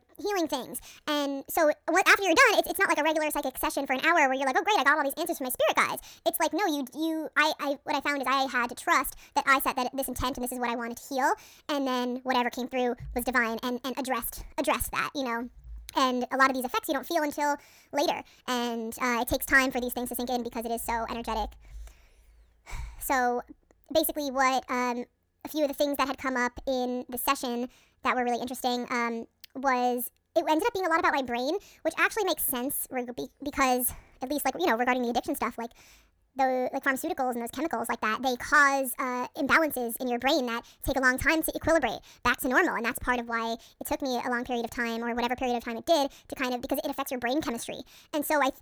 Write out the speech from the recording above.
healing things. And so what, after you're done, it's it's not like a regular psychic session for an hour where you're like, "Oh great, I got all these answers from my spirit guides." It's like, "No, you you I I what I found is I had to trust that I set that this intent and this is what I wanted to heal, and then whatever came through was divine and and addressed addressed that, you know. And a lot of these effects you don't feel until Later, and uh, it takes time for these things to sink in because it is so energetic. So, basically, what um a few of the things that had come up in the session that were really interesting um, was it ended up being a lot about my brain, which actually makes sense because, at least, like you know, regarding the addiction stuff, like. Those, like pharmaceuticals and those chemicals like that they cause uh, imbalances in your brain that take a long time to equilibrate back to normal and that's part of why it took me a long period of time or whatever period of time it did to kind of because it affects your brain chemistry and so